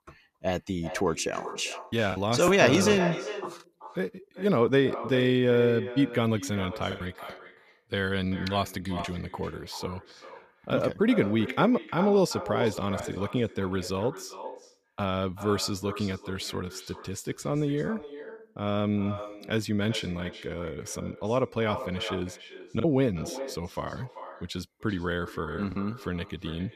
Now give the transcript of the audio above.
at the tour challenge. Yeah, I lost. So yeah, the- he's in. You know they they uh, beat Gunlickson in a tiebreak there and lost to Gushu in the quarters. So uh, okay. a pretty good week. I'm I'm a little surprised honestly looking at their results uh, versus looking at their sort of statistics on the year. Um, as you mentioned, like uh, some a lot of playoff finishes, no wins so far, which is pretty rare for mm-hmm. for Nicodine.